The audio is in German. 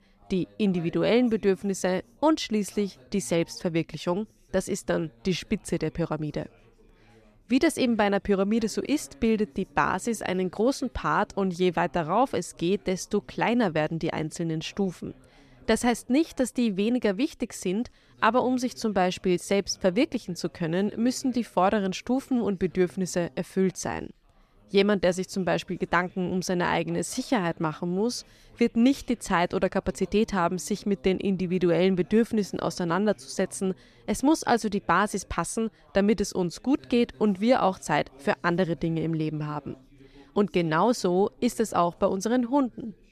die individuellen Bedürfnisse und schließlich die Selbstverwirklichung. Das ist dann die Spitze der Pyramide. Wie das eben bei einer Pyramide so ist, bildet die Basis einen großen Part, und je weiter rauf es geht, desto kleiner werden die einzelnen Stufen. Das heißt nicht, dass die weniger wichtig sind, aber um sich zum Beispiel selbst verwirklichen zu können, müssen die vorderen Stufen und Bedürfnisse erfüllt sein. Jemand, der sich zum Beispiel Gedanken um seine eigene Sicherheit machen muss, wird nicht die Zeit oder Kapazität haben, sich mit den individuellen Bedürfnissen auseinanderzusetzen. Es muss also die Basis passen, damit es uns gut geht und wir auch Zeit für andere Dinge im Leben haben. Und genau so ist es auch bei unseren Hunden.